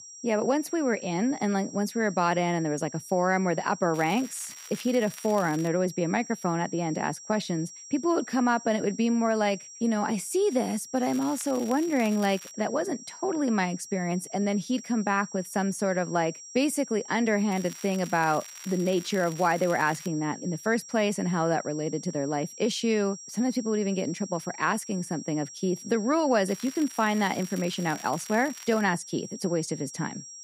Yeah, but once we were in and like, once we were bought in, and there was like a forum where the upper ranks, if he did a forum, there'd always be a microphone at the end to ask questions. People would come up and it would be more like, you know, I see this, but I'm also wondering, like, that wasn't totally my experience. And then he'd come back with some sort of like basically underhanded thing about, the nature of why they were asking that in the first place and how that related to their life issue. Sometimes people would even get in trouble for asking something of Keith. The rule was if you can find that information out elsewhere, don't ask Keith. It's a waste of his time.